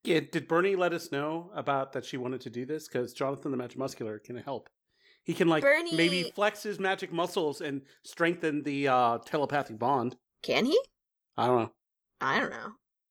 Yeah, did Bernie let us know about that she wanted to do this? Because Jonathan, the magic muscular, can help. He can like Bernie... maybe flex his magic muscles and strengthen the uh, telepathic bond. Can he? I don't know. I don't know.